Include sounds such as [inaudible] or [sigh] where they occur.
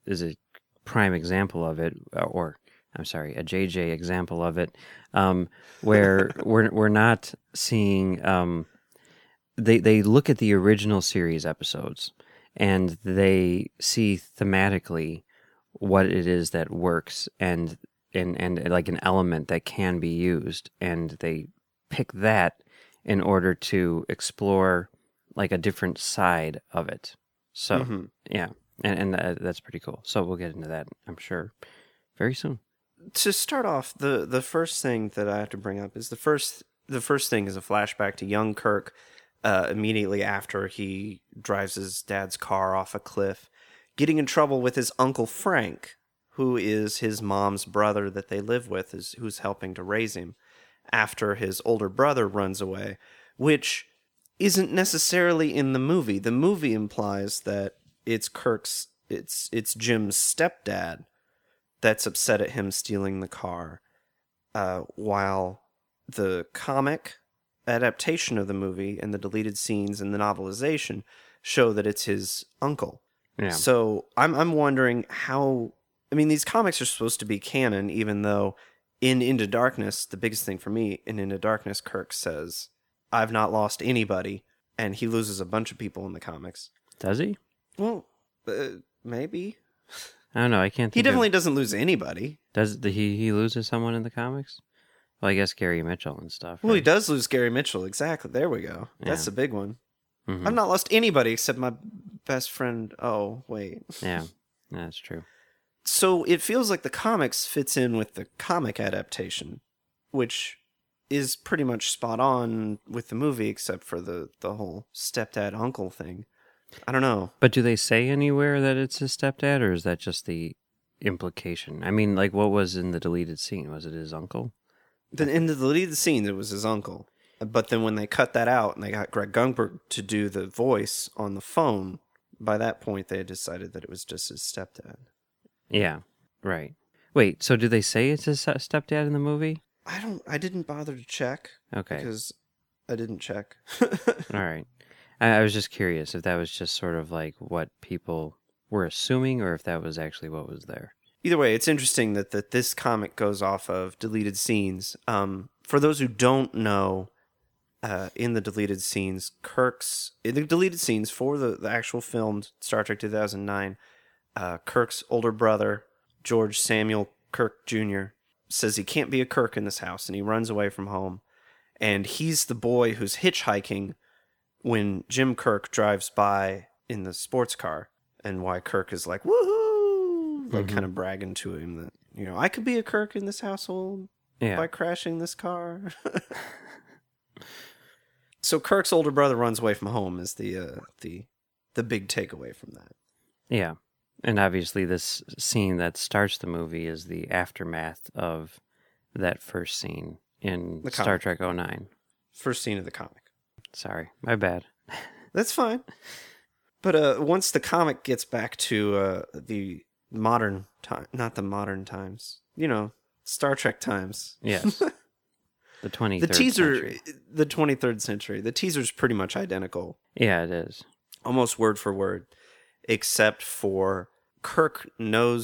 is a prime example of it or I'm sorry, a JJ example of it, um where [laughs] we're, we're not seeing um they they look at the original series episodes and they see thematically what it is that works and and and like an element that can be used and they pick that in order to explore like a different side of it so mm-hmm. yeah and and that's pretty cool so we'll get into that i'm sure very soon to start off the the first thing that i have to bring up is the first the first thing is a flashback to young kirk uh, immediately after he drives his dad's car off a cliff, getting in trouble with his uncle Frank, who is his mom's brother that they live with, is who's helping to raise him. After his older brother runs away, which isn't necessarily in the movie. The movie implies that it's Kirk's, it's it's Jim's stepdad that's upset at him stealing the car, uh, while the comic. Adaptation of the movie and the deleted scenes and the novelization show that it's his uncle. Yeah. So I'm I'm wondering how I mean these comics are supposed to be canon, even though in Into Darkness the biggest thing for me in Into Darkness, Kirk says I've not lost anybody, and he loses a bunch of people in the comics. Does he? Well, uh, maybe. I don't know. I can't. Think he definitely of... doesn't lose anybody. Does, does he? He loses someone in the comics. Well, i guess gary mitchell and stuff right? well he does lose gary mitchell exactly there we go that's the yeah. big one mm-hmm. i've not lost anybody except my best friend oh wait yeah that's true so it feels like the comics fits in with the comic adaptation which is pretty much spot on with the movie except for the, the whole stepdad uncle thing i don't know but do they say anywhere that it's his stepdad or is that just the implication i mean like what was in the deleted scene was it his uncle then, in the lead of the scene, it was his uncle. But then, when they cut that out and they got Greg Gungberg to do the voice on the phone, by that point, they had decided that it was just his stepdad. Yeah. Right. Wait, so do they say it's his stepdad in the movie? I, don't, I didn't bother to check. Okay. Because I didn't check. [laughs] All right. I was just curious if that was just sort of like what people were assuming or if that was actually what was there. Either way, it's interesting that, that this comic goes off of deleted scenes. Um, for those who don't know, uh, in the deleted scenes, Kirk's in the deleted scenes for the, the actual film Star Trek two thousand nine, uh, Kirk's older brother, George Samuel Kirk Jr., says he can't be a Kirk in this house and he runs away from home. And he's the boy who's hitchhiking when Jim Kirk drives by in the sports car, and why Kirk is like, Woohoo! Like, mm-hmm. kind of bragging to him that, you know, I could be a Kirk in this household yeah. by crashing this car. [laughs] so Kirk's older brother runs away from home is the uh, the the big takeaway from that. Yeah. And obviously this scene that starts the movie is the aftermath of that first scene in the Star Trek 09. nine. First scene of the comic. Sorry. My bad. [laughs] That's fine. But uh once the comic gets back to uh the Modern time, not the modern times. You know, Star Trek times. Yes, [laughs] the, 23rd the teaser, century. The teaser, the twenty third century. The teaser pretty much identical. Yeah, it is almost word for word, except for Kirk